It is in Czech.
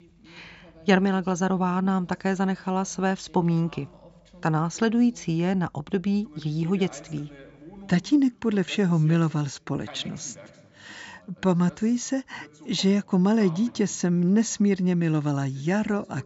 Jarmila Glazarová nám také zanechala své vzpomínky. Ta následující je na období jejího dětství. Tatínek podle všeho miloval společnost. Pamatuji se, že jako malé dítě jsem nesmírně milovala jaro a